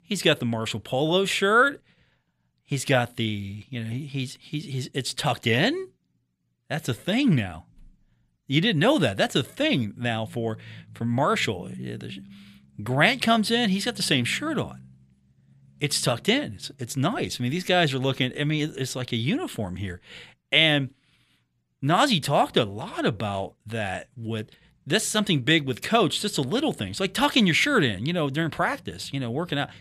he's got the marshall polo shirt he's got the you know he's he's he's it's tucked in that's a thing now you didn't know that. That's a thing now for, for Marshall. Yeah, Grant comes in, he's got the same shirt on. It's tucked in, it's, it's nice. I mean, these guys are looking, I mean, it's like a uniform here. And Nazi talked a lot about that with this is something big with coach, just a little thing. It's like tucking your shirt in, you know, during practice, you know, working out,